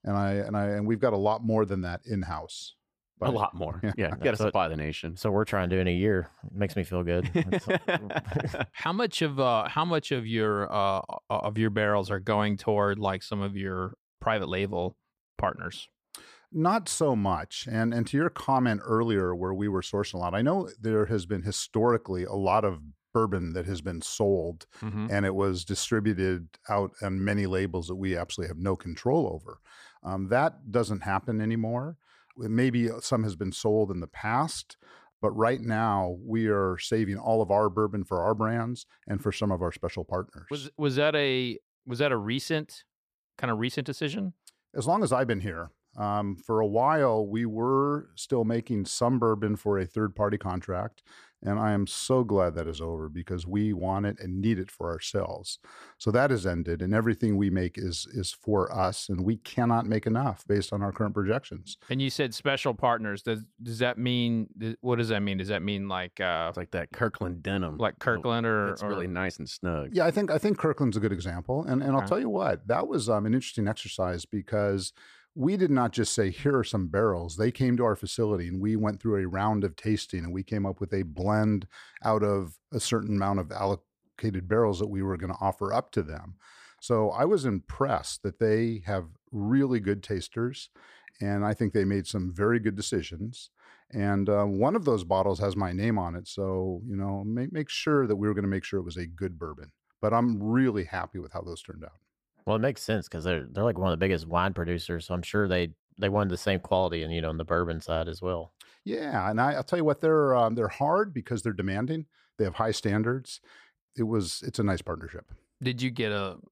And I and I and we've got a lot more than that in house. A time. lot more. Yeah. yeah Gotta supply the nation. So we're trying to do in a year. It makes me feel good. how much of uh how much of your uh of your barrels are going toward like some of your private label partners? not so much and, and to your comment earlier where we were sourcing a lot i know there has been historically a lot of bourbon that has been sold mm-hmm. and it was distributed out on many labels that we absolutely have no control over um, that doesn't happen anymore maybe some has been sold in the past but right now we are saving all of our bourbon for our brands and for some of our special partners was, was, that, a, was that a recent kind of recent decision as long as i've been here um, for a while, we were still making some bourbon for a third party contract, and I am so glad that is over because we want it and need it for ourselves. So that is ended, and everything we make is is for us, and we cannot make enough based on our current projections. And you said special partners does Does that mean what does that mean? Does that mean like uh, like that Kirkland denim, like Kirkland, you know, or it's or, really nice and snug? Yeah, I think I think Kirkland's a good example, and and right. I'll tell you what that was um, an interesting exercise because. We did not just say, here are some barrels. They came to our facility and we went through a round of tasting and we came up with a blend out of a certain amount of allocated barrels that we were going to offer up to them. So I was impressed that they have really good tasters. And I think they made some very good decisions. And uh, one of those bottles has my name on it. So, you know, make, make sure that we were going to make sure it was a good bourbon. But I'm really happy with how those turned out. Well, it makes sense because they're they're like one of the biggest wine producers, so I'm sure they, they wanted the same quality and you know on the bourbon side as well. Yeah, and I, I'll tell you what they're um, they're hard because they're demanding. They have high standards. It was it's a nice partnership. Did you get a